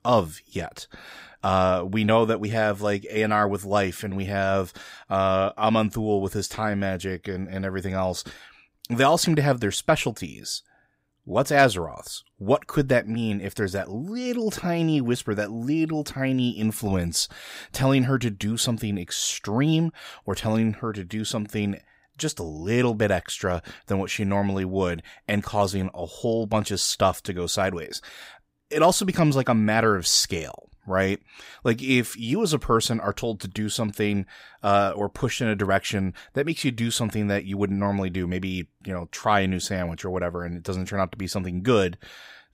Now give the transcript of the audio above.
of yet. Uh, we know that we have like A&R with life and we have, uh, Amanthul with his time magic and, and everything else. They all seem to have their specialties. What's Azeroth's? What could that mean if there's that little tiny whisper, that little tiny influence telling her to do something extreme or telling her to do something just a little bit extra than what she normally would and causing a whole bunch of stuff to go sideways? It also becomes like a matter of scale right like if you as a person are told to do something uh, or push in a direction that makes you do something that you wouldn't normally do maybe you know try a new sandwich or whatever and it doesn't turn out to be something good